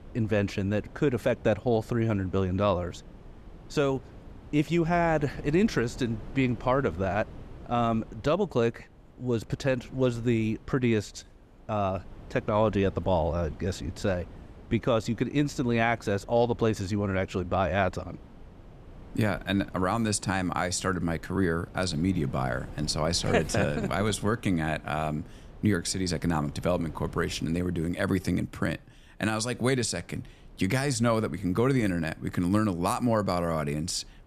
invention that could affect that whole $300 billion so if you had an interest in being part of that um, double click was, potent- was the prettiest uh, technology at the ball i guess you'd say because you could instantly access all the places you wanted to actually buy ads on yeah and around this time i started my career as a media buyer and so i started to i was working at um, new york city's economic development corporation and they were doing everything in print and I was like, wait a second. You guys know that we can go to the internet, we can learn a lot more about our audience,